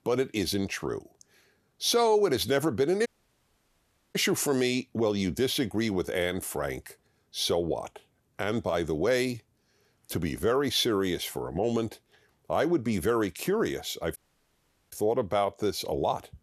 but it isn't true. So, it has never been an issue for me. Well, you disagree with Anne Frank, so what? And by the way, to be very serious for a moment, I would be very curious. I've thought about this a lot.